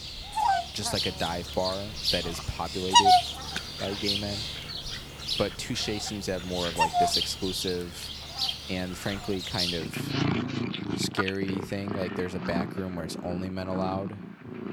just like a dive bar that is populated by gay men. But Touche seems to have more of like this exclusive and frankly kind of scary thing. Like there's a back room where it's only men allowed.